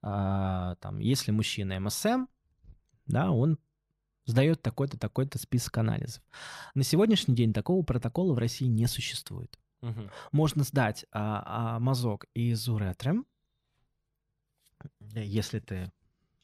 там если мужчина МСМ, да, он сдает такой-то такой-то список анализов. На сегодняшний день такого протокола в России не существует. Uh-huh. Можно сдать мазок из уретры. Если ты